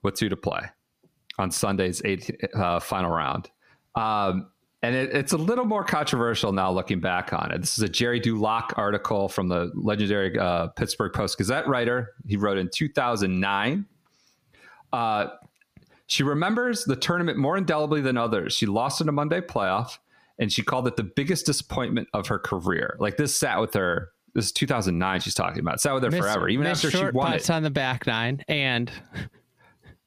with two to play on Sunday's eighth uh, final round. Um, and it, it's a little more controversial now looking back on it. This is a Jerry Dulac article from the legendary uh, Pittsburgh Post Gazette writer. He wrote in 2009. Uh, she remembers the tournament more indelibly than others. She lost in a Monday playoff and she called it the biggest disappointment of her career. Like this sat with her this is 2009 she's talking about sat with her Miss, forever even Miss after Short she won it. on the back nine and